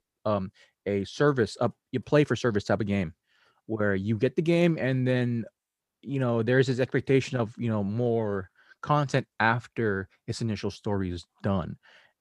um, a service up you play for service type of game where you get the game and then you know there's this expectation of you know more content after its initial story is done